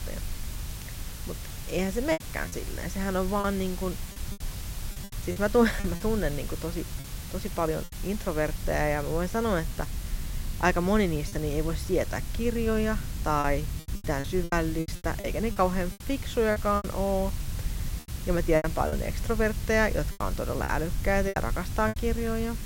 Mutta eihän se mekkään silleen, sehän on vaan niin kuin, siis mä tunnen, mä tunnen niin kuin tosi, tosi paljon introvertteja ja mä voin sanoa, että aika moni niistä niin ei voi sietää kirjoja tai mitään syvällistä, eikä ne kauhean fiksujakaan ole. Ja mä tiedän paljon ekstrovertteja, jotka on todella älykkäitä ja rakastaa kirjoja.